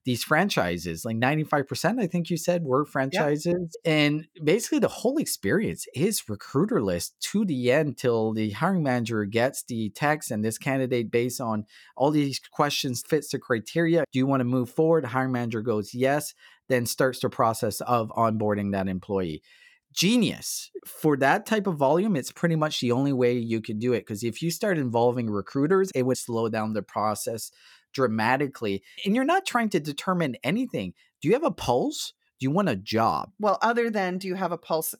these franchises, like 95%, I think you said were franchises. Yeah. And basically the whole experience is recruiterless to the end till the hiring manager gets the text and this candidate, based on all these questions, fits the criteria. Do you want to move forward? The hiring manager goes yes, then starts the process of onboarding that employee. Genius. For that type of volume, it's pretty much the only way you could do it. Because if you start involving recruiters, it would slow down the process. Dramatically, and you're not trying to determine anything. Do you have a pulse? Do you want a job? Well, other than do you have a pulse